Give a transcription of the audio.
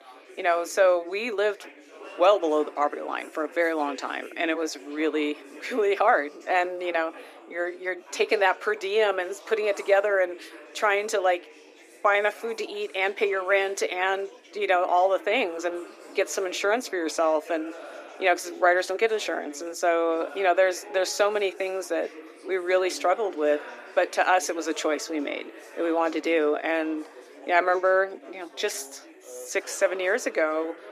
you know, so we lived well below the poverty line for a very long time. And it was really, really hard. And, you know, you're, you're taking that per diem and just putting it together and trying to like, buy enough food to eat and pay your rent and, you know, all the things and get some insurance for yourself. And, you know, because writers don't get insurance. And so, you know, there's, there's so many things that we really struggled with, but to us, it was a choice we made that we wanted to do. And, you know, I remember, you know, just six, seven years ago,